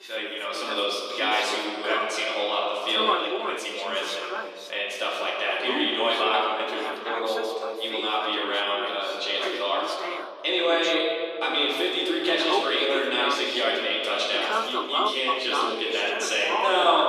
uh, you know some of those guys who who haven't seen a whole lot of the field, and like Quincy Morris and and stuff like that. Peter Udoibach, who entered the portal, he will not be around. Uh, chances are, anyway. I mean, 53 catches for 896 yards and eight touchdowns. You, you can't just look at that and say, no,